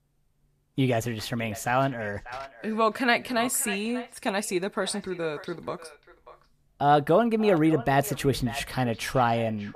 You guys are just remaining silent or well can I can I see can I see the person through the through the books? Uh, go and give me a read a bad situation to kind of try and